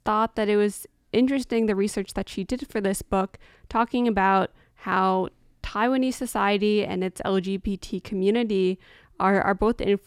thought that it was interesting the research that she did for this book, talking about how Taiwanese society and its LGBT community are are both